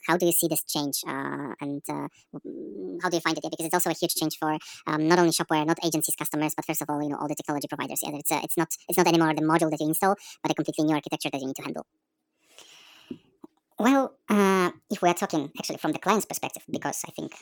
how do you see this change, uh, and uh, how do you find it? Yeah, because it's also a huge change for um, not only shopware, not agencies, customers, but first of all, you know, all the technology providers. Yeah, that it's a, it's not it's not anymore the module that you install, but a completely new architecture that you need to handle. Well. Uh... If we are talking, actually, from the client's perspective, because I think